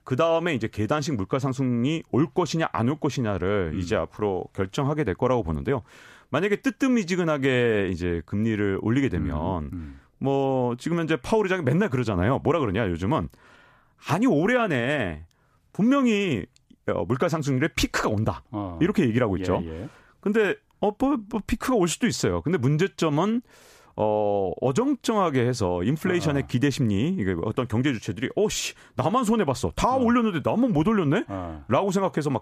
그 다음에 이제 계단식 물가 상승이 올 것이냐 안올 것이냐를 음. 이제 앞으로 결정하게 될 거라고 보는데요. 만약에 뜨뜻미지근하게 이제 금리를 올리게 되면 음. 음. 뭐 지금 현재 파울리 장이 맨날 그러잖아요. 뭐라 그러냐? 요즘은 아니 올해 안에 분명히 물가 상승률의 피크가 온다 어. 이렇게 얘기를 하고 있죠. 그런데. 예, 예. 어~ 뭐, 뭐~ 피크가 올 수도 있어요 근데 문제점은 어~ 어정쩡하게 해서 인플레이션의 기대 심리 이게 어떤 경제 주체들이 어씨 나만 손해 봤어 다 올렸는데 어. 나만 못 올렸네라고 어. 생각해서